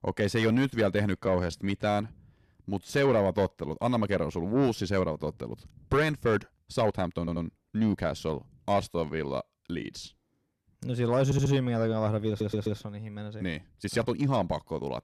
okei, okay, se ei ole nyt vielä tehnyt kauheasti mitään, mutta seuraavat ottelut. Anna mä kerron sulle, uusi seuraavat ottelut. Brentford, Southampton, Newcastle, Aston Villa, Leeds. No sillä on syy, minkä takia mä lähden ihminen Niin, siis no. sieltä on ihan pakko tulla